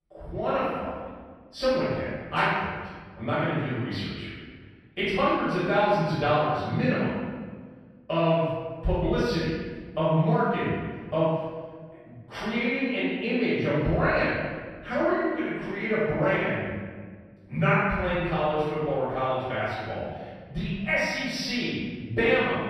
quantify. Someone can. I can't. I'm not going to do the research here. It's hundreds of thousands of dollars minimum of publicity, of marketing, of creating an image, a brand. How are you going to create a brand not playing college football or college basketball? The SEC, Bama,